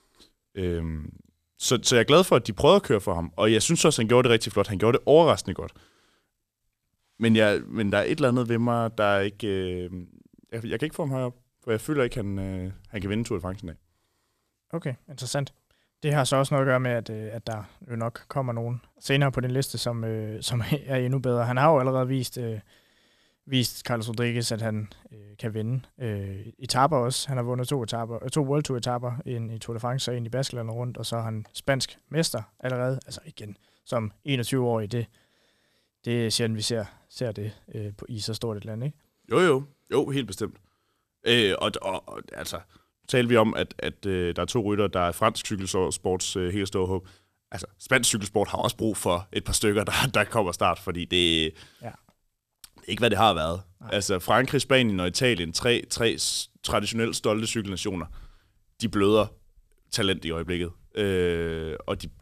så, så jeg er glad for, at de prøvede at køre for ham, og jeg synes også, at han gjorde det rigtig flot, han gjorde det overraskende godt. Men, jeg, men der er et eller andet ved mig, der er ikke... Øh, jeg, jeg kan ikke få ham op for jeg føler ikke, at han, øh, han kan vinde Tour de France dag. Okay, interessant. Det har så også noget at gøre med, at, øh, at der jo nok kommer nogen senere på den liste, som, øh, som er endnu bedre. Han har jo allerede vist, øh, vist Carlos Rodriguez, at han øh, kan vinde øh, etaper også. Han har vundet to, etabre, to World Tour etapper ind i Tour de France og en i Baskerlandet rundt, og så er han spansk mester allerede, altså igen, som 21-årig i det. Det er sjældent, vi ser, ser det i øh, så stort et land, ikke? Jo, jo, jo helt bestemt. Øh, og, og, og altså taler vi om, at, at øh, der er to rytter, der er fransk cykelsports øh, helt store håb. Altså, spansk cykelsport har også brug for et par stykker, der, der kommer start, fordi det, ja. det er ikke, hvad det har været. Nej. Altså, Frankrig, Spanien og Italien, tre, tre s- traditionelt stolte cykelnationer, de bløder talent i øjeblikket, øh, og de,